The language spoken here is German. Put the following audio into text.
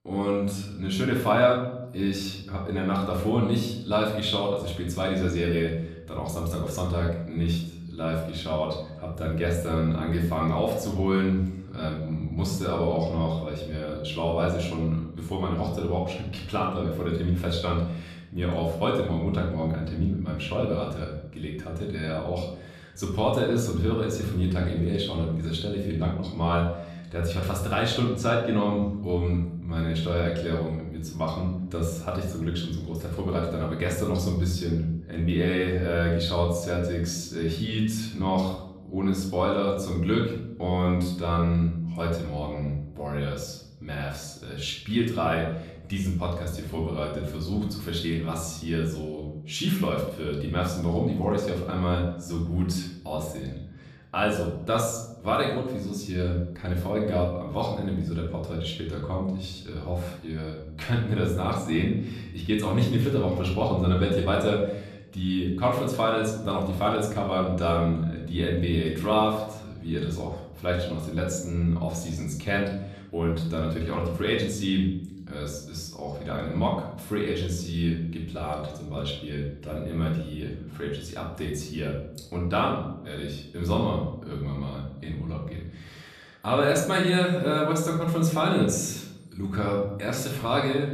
und eine schöne Feier. Ich habe in der Nacht davor nicht live geschaut, Also ich spiel zwei dieser Serie, dann auch Samstag auf Sonntag nicht live geschaut, habe dann gestern angefangen aufzuholen. Musste aber auch noch, weil ich mir schlauerweise schon, bevor meine Hochzeit überhaupt schon geplant war, bevor der Termin feststand, mir auf heute Morgen, Montagmorgen einen Termin mit meinem Steuerberater gelegt hatte, der ja auch Supporter ist und Hörer ist hier von jeden Tag NBA. Schaut an dieser Stelle vielen Dank nochmal. Der hat sich heute fast drei Stunden Zeit genommen, um meine Steuererklärung mit mir zu machen. Das hatte ich zum Glück schon zum Großteil vorbereitet, dann aber gestern noch so ein bisschen NBA geschaut, Certix Heat noch. Ohne Spoiler zum Glück. Und dann heute Morgen Warriors Mavs Spiel 3. Diesen Podcast hier vorbereitet. Versucht zu verstehen, was hier so schief läuft für die Mavs und warum die Warriors hier auf einmal so gut aussehen. Also, das. War der Grund, wieso es hier keine Folgen gab am Wochenende, wieso der Pod heute später kommt? Ich äh, hoffe, ihr könnt mir das nachsehen. Ich gehe jetzt auch nicht in die Flitterwochen versprochen, sondern werde hier weiter die Conference Finals und dann auch die Finals covern. Dann die NBA Draft, wie ihr das auch vielleicht schon aus den letzten Off-Seasons kennt. Und dann natürlich auch noch die Free Agency. Es ist auch wieder eine Mock-Free Agency geplant, zum Beispiel. Dann immer die Free Agency-Updates hier. Und dann werde ich im Sommer irgendwann mal in Urlaub gehen. Aber erstmal hier äh, Western Conference Finals. Luca, erste Frage,